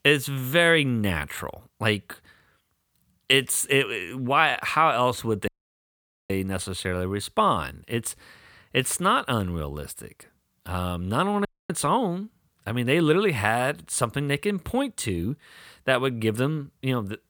It's very natural. Like, it's it, Why? How else would they necessarily respond? It's, it's not unrealistic. Um, not on its own. I mean, they literally had something they can point to, that would give them, you know, th-